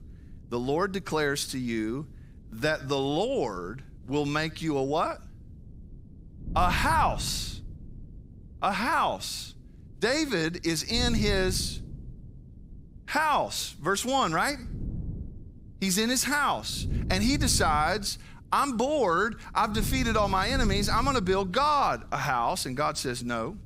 the lord declares to you that the lord will make you a what a house a house david is in his house verse 1 right he's in his house and he decides i'm bored i've defeated all my enemies i'm going to build god a house and god says no